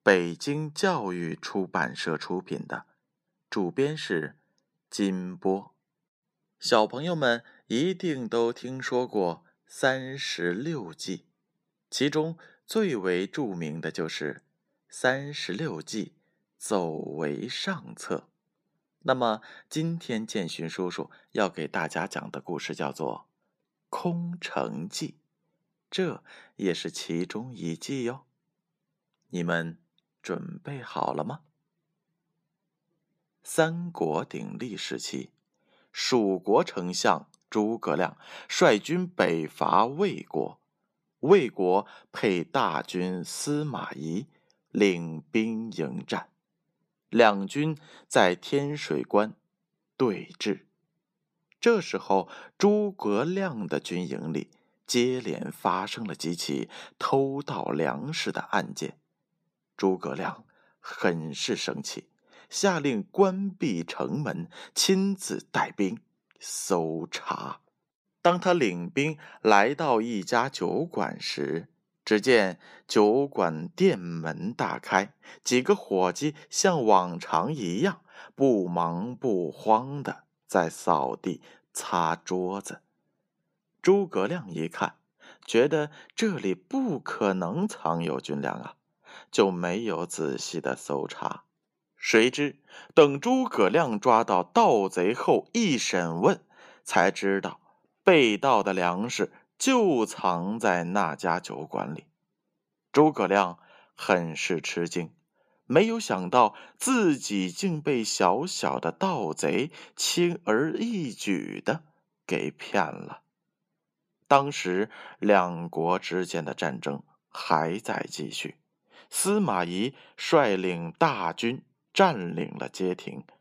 北京教育出版社出品的，主编是金波。小朋友们一定都听说过《三十六计》。其中最为著名的就是“三十六计，走为上策”。那么，今天建勋叔叔要给大家讲的故事叫做《空城计》，这也是其中一计哟。你们准备好了吗？三国鼎立时期，蜀国丞相诸葛亮率军北伐魏国。魏国配大军司马懿领兵迎战，两军在天水关对峙。这时候，诸葛亮的军营里接连发生了几起偷盗粮食的案件，诸葛亮很是生气，下令关闭城门，亲自带兵搜查。当他领兵来到一家酒馆时，只见酒馆店门大开，几个伙计像往常一样不忙不慌地在扫地、擦桌子。诸葛亮一看，觉得这里不可能藏有军粮啊，就没有仔细的搜查。谁知等诸葛亮抓到盗贼后，一审问，才知道。被盗的粮食就藏在那家酒馆里，诸葛亮很是吃惊，没有想到自己竟被小小的盗贼轻而易举的给骗了。当时两国之间的战争还在继续，司马懿率领大军占领了街亭